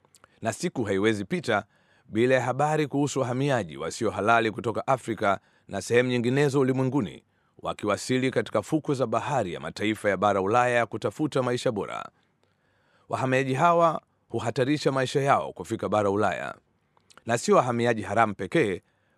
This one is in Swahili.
na siku haiwezi pita bila ya habari kuhusu wahamiaji wasio halali kutoka afrika na sehemu nyinginezo ulimwenguni wakiwasili katika fuku za bahari ya mataifa ya bara ulaya kutafuta maisha bora wahamiaji hawa huhatarisha maisha yao kufika bara ulaya na sio wahamiaji haramu pekee